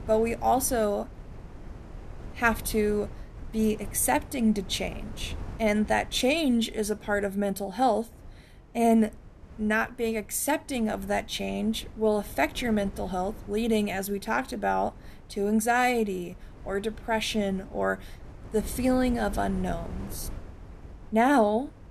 But we also have to be accepting to change, and that change is a part of mental health, and not being accepting of that change will affect your mental health leading as we talked about to anxiety or depression or the feeling of unknowns now